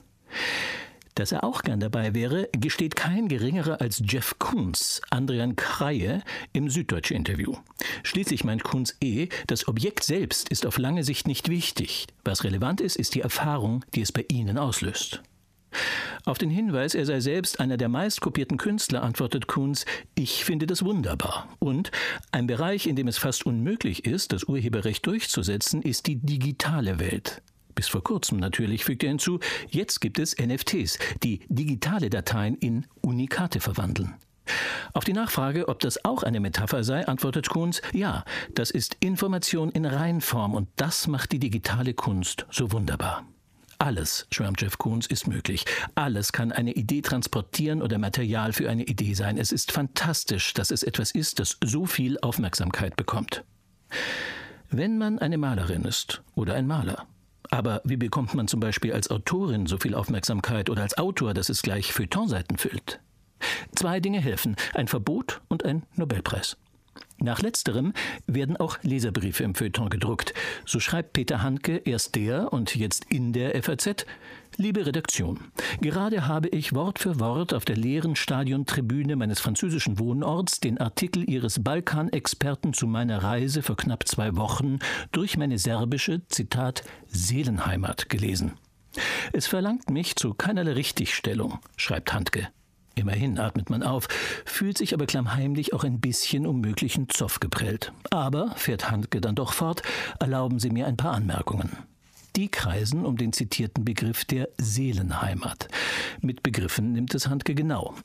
Dass er auch gern dabei wäre, gesteht kein Geringerer als Jeff Kunz, Adrian Kreie, im Süddeutsche Interview. Schließlich meint Kunz eh, das Objekt selbst ist auf lange Sicht nicht wichtig. Was relevant ist, ist die Erfahrung, die es bei Ihnen auslöst. Auf den Hinweis, er sei selbst einer der meistkopierten Künstler, antwortet Kuhns, ich finde das wunderbar. Und ein Bereich, in dem es fast unmöglich ist, das Urheberrecht durchzusetzen, ist die digitale Welt. Bis vor kurzem natürlich fügt er hinzu, jetzt gibt es NFTs, die digitale Dateien in Unikate verwandeln. Auf die Nachfrage, ob das auch eine Metapher sei, antwortet Koons, ja, das ist Information in Reinform und das macht die digitale Kunst so wunderbar. Alles, schwärmt Jeff Koons, ist möglich. Alles kann eine Idee transportieren oder Material für eine Idee sein. Es ist fantastisch, dass es etwas ist, das so viel Aufmerksamkeit bekommt. Wenn man eine Malerin ist oder ein Maler. Aber wie bekommt man zum Beispiel als Autorin so viel Aufmerksamkeit oder als Autor, dass es gleich Feuilletonseiten füllt? Zwei Dinge helfen: ein Verbot und ein Nobelpreis. Nach letzterem werden auch Leserbriefe im Feuilleton gedruckt. So schreibt Peter Handke erst der und jetzt in der FAZ: Liebe Redaktion, gerade habe ich Wort für Wort auf der leeren Stadiontribüne meines französischen Wohnorts den Artikel ihres Balkanexperten zu meiner Reise vor knapp zwei Wochen durch meine serbische Zitat Seelenheimat gelesen. Es verlangt mich zu keinerlei Richtigstellung, schreibt Handke. Immerhin atmet man auf, fühlt sich aber klammheimlich auch ein bisschen um möglichen Zoff geprellt. Aber, fährt Handke dann doch fort, erlauben Sie mir ein paar Anmerkungen. Die kreisen um den zitierten Begriff der Seelenheimat. Mit Begriffen nimmt es Handke genau.